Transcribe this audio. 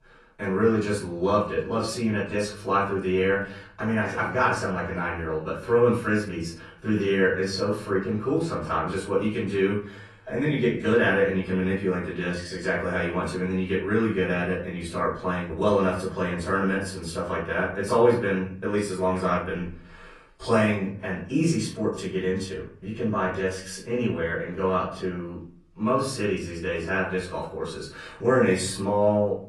and really just loved it love seeing a disc fly through the air i mean i've got to sound like a nine year old but throwing frisbees through the air is so freaking cool sometimes just what you can do and then you get good at it and you can manipulate the discs exactly how you want to. And then you get really good at it and you start playing well enough to play in tournaments and stuff like that. It's always been, at least as long as I've been playing, an easy sport to get into. You can buy discs anywhere and go out to most cities these days have disc golf courses. We're in a small